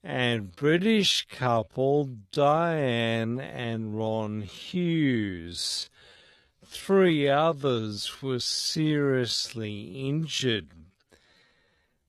and British couple Diane and Ron Hughes. Three others were seriously injured.